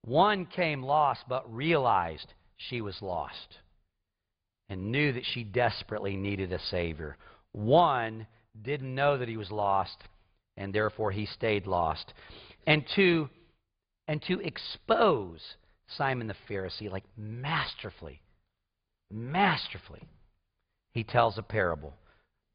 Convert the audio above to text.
one came lost but realized she was lost and knew that she desperately needed a savior one didn't know that he was lost and therefore he stayed lost and two and to expose Simon the Pharisee, like masterfully, masterfully, he tells a parable.